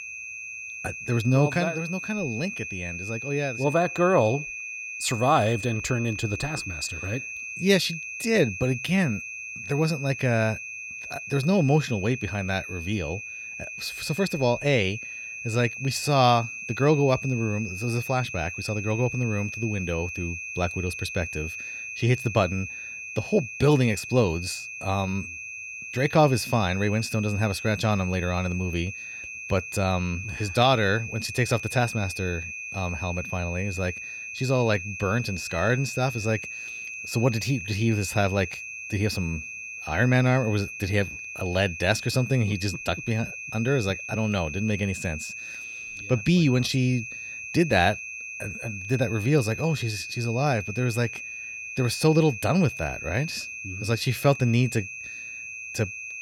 uh, there was no well, kind of that, there was no kind of link at the end. It's like, oh yeah. Well, that girl survived and turned into the Taskmaster, right? Yeah, she did. But again, there wasn't like a there's no emotional weight behind that reveal. So first of all, a it's like we saw the girl go up in the room. This was a flashback. We saw the girl go up in the room through the window through Black Widow's perspective. She hits the button. The whole building explodes. Um, Drakov is fine. Ray Winstone doesn't have a scratch on him later on in the movie. But um, his daughter, when she takes off the Taskmaster um, helmet finally, is like, she's all like burnt and scarred and stuff. It's like, so what did he, did he just have like, did he have some Iron Man armor? or was it, did he have a lead desk or something and he just ducked behind under it was like I don't know it didn't make any sense. Yeah, but B when well. she did that and, and did that reveal it's like oh she's she's alive but there was like there was so little done with that, right? Mm-hmm. It was like she felt the need to to